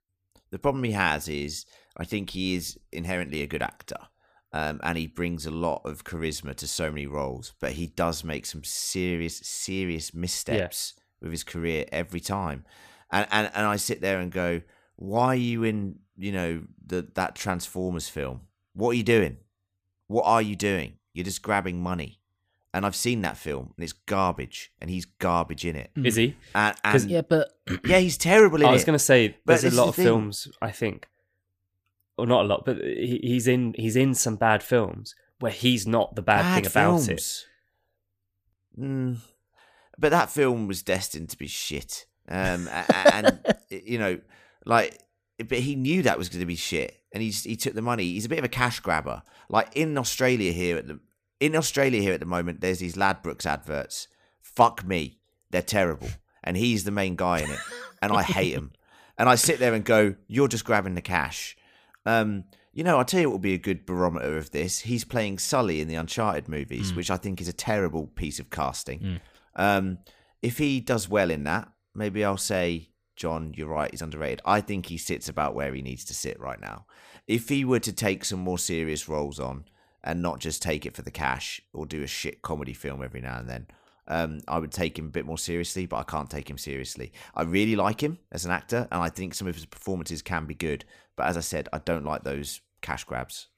The problem he has is I think he is inherently a good actor. Um, and he brings a lot of charisma to so many roles, but he does make some serious, serious missteps yeah. with his career every time. And, and and I sit there and go, Why are you in you know, the, that Transformers film. What are you doing? What are you doing? You're just grabbing money. And I've seen that film and it's garbage and he's garbage in it. Is he? And, and yeah, but. yeah, he's terrible in I was going to say, there's but a lot the of thing. films, I think, or not a lot, but he's in, he's in some bad films where he's not the bad, bad thing films. about it. Mm. But that film was destined to be shit. Um, and, you know, like. But he knew that was going to be shit, and he he took the money. He's a bit of a cash grabber. Like in Australia here at the in Australia here at the moment, there's these Ladbrooks adverts. Fuck me, they're terrible, and he's the main guy in it, and I hate him. And I sit there and go, "You're just grabbing the cash." Um, you know, I will tell you, it will be a good barometer of this. He's playing Sully in the Uncharted movies, mm. which I think is a terrible piece of casting. Mm. Um, if he does well in that, maybe I'll say. John, you're right, he's underrated. I think he sits about where he needs to sit right now. If he were to take some more serious roles on and not just take it for the cash or do a shit comedy film every now and then, um, I would take him a bit more seriously, but I can't take him seriously. I really like him as an actor and I think some of his performances can be good. But as I said, I don't like those cash grabs.